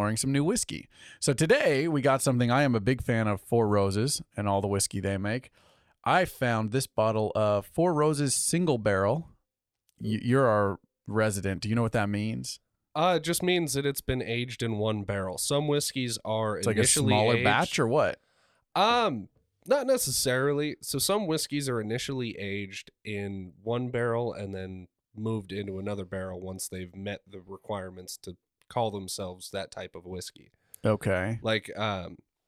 some new whiskey so today we got something i am a big fan of four roses and all the whiskey they make i found this bottle of four roses single barrel y- you're our resident do you know what that means uh it just means that it's been aged in one barrel some whiskeys are it's like a smaller aged. batch or what um not necessarily so some whiskeys are initially aged in one barrel and then moved into another barrel once they've met the requirements to call themselves that type of whiskey okay like um